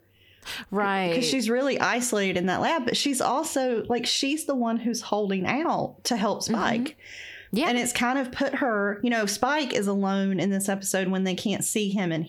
right because she's really isolated in that lab but she's also like she's the one who's holding out to help spike mm-hmm. yeah and it's kind of put her you know spike is alone in this episode when they can't see him and